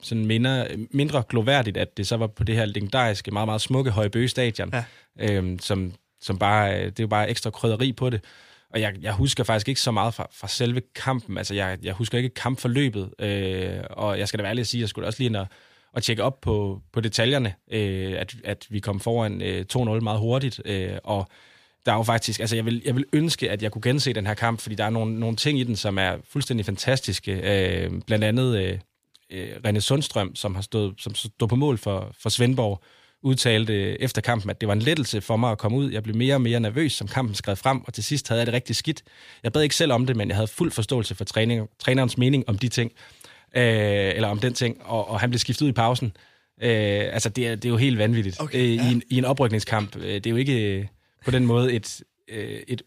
sådan mindre, mindre at det så var på det her legendariske meget meget smukke Høje stadium ja. øh, som som bare det var bare ekstra krydderi på det og jeg, jeg, husker faktisk ikke så meget fra, fra selve kampen. Altså, jeg, jeg husker ikke kampforløbet. Øh, og jeg skal da være ærlig at sige, at jeg skulle også lige ind nø- og, tjekke op på, på detaljerne, øh, at, at, vi kom foran øh, 2-0 meget hurtigt. Øh, og der er jo faktisk... Altså, jeg vil, jeg vil ønske, at jeg kunne gense den her kamp, fordi der er nogle, nogle ting i den, som er fuldstændig fantastiske. Øh, blandt andet øh, René Sundstrøm, som har stået, som stod på mål for, for Svendborg udtalte efter kampen, at det var en lettelse for mig at komme ud. Jeg blev mere og mere nervøs, som kampen skred frem, og til sidst havde jeg det rigtig skidt. Jeg bad ikke selv om det, men jeg havde fuld forståelse for træning, trænerens mening om de ting, øh, eller om den ting, og, og han blev skiftet ud i pausen. Øh, altså, det er, det er jo helt vanvittigt. Okay, ja. I, en, I en oprykningskamp, det er jo ikke på den måde et, et